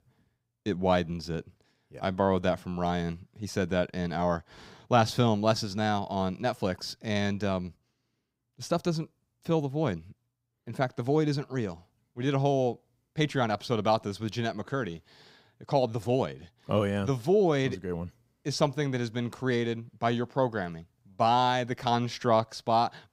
it widens it. I borrowed that from Ryan. He said that in our last film, Less is Now, on Netflix. And um, the stuff doesn't fill the void. In fact, the void isn't real. We did a whole Patreon episode about this with Jeanette McCurdy called The Void. Oh, yeah. The void a one. is something that has been created by your programming, by the construct, by,